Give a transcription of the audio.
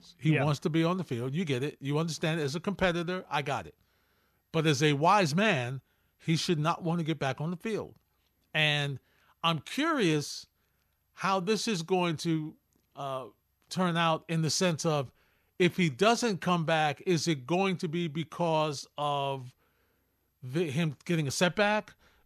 He yeah. wants to be on the field. You get it. You understand. It. As a competitor, I got it. But as a wise man, he should not want to get back on the field. And I'm curious how this is going to uh, turn out in the sense of if he doesn't come back, is it going to be because of the, him getting a setback?